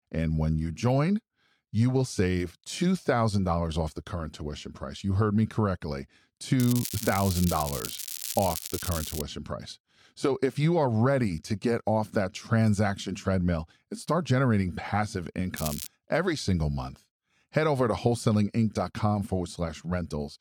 And when you join, you will save $2,000 off the current tuition price. You heard me correctly, $2,000. Off the current tuition price. So, if you are ready to get off that transaction treadmill and start generating passive income every single month, head over to wholesalinginc.com forward slash rentals.